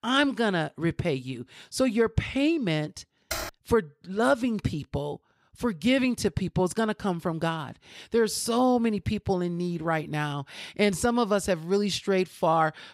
i'm going to repay you so your payment for loving people Forgiving to people is going to come from God. There are so many people in need right now. And some of us have really strayed far